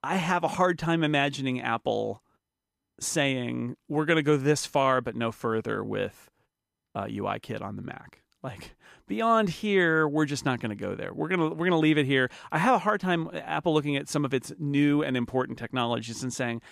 I have a hard time imagining Apple saying we're going to go this far but no further with uh UI kit on the Mac. Like beyond here we're just not going to go there. We're going to we're going to leave it here. I have a hard time Apple looking at some of its new and important technologies and saying,